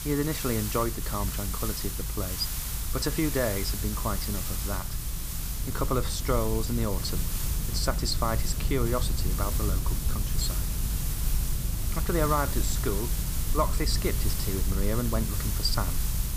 He had initially enjoyed the calm tranquility of the place, but a few days had been quite enough of that. A couple of strolls in the autumn had satisfied his curiosity about the local countryside. After they arrived at school, Loxley skipped his tea with Maria and went looking for Sam.